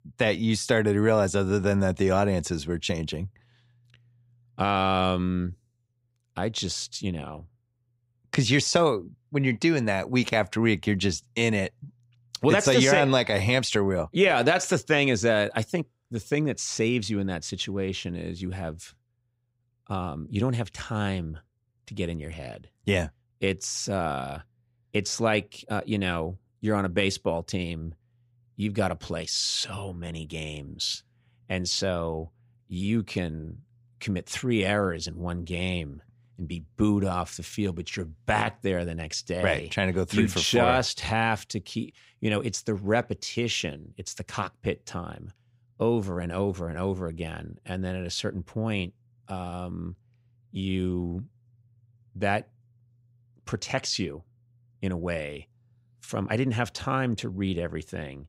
that you started to realize, other than that the audiences were changing? Um, I just you know, because you're so when you're doing that week after week, you're just in it. Well, it's that's like the you're same. on like a hamster wheel. Yeah, that's the thing. Is that I think the thing that saves you in that situation is you have, um, you don't have time to get in your head. Yeah. It's uh, it's like uh, you know you're on a baseball team, you've got to play so many games, and so you can commit three errors in one game and be booed off the field, but you're back there the next day right, trying to go through. You for just four. have to keep you know it's the repetition, it's the cockpit time, over and over and over again, and then at a certain point, um, you that protects you in a way from i didn't have time to read everything